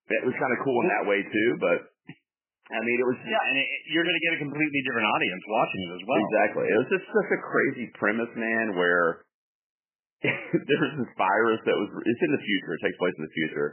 it was kind of cool in that way too but I mean, it was. Just, yeah, and it, you're going to get a completely different audience watching it as well. Exactly. It was just such a crazy premise, man, where there was this virus that was, it's in the future. It takes place in the future.